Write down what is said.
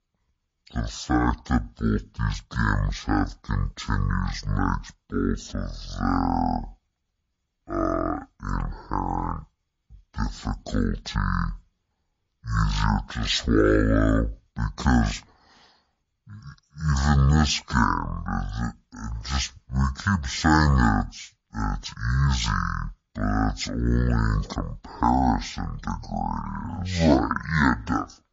the fact that both these games have continues makes both of their uh, inherent difficulty easier to swallow. Because even this game, it just we keep saying that it's it's easy, but that's only in comparison to Gradius, right? Yeah,